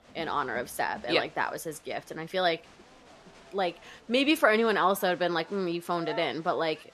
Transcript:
in honor of Seb and yep. like that was his gift and I feel like like maybe for anyone else I would have been like mm, you phoned it in but like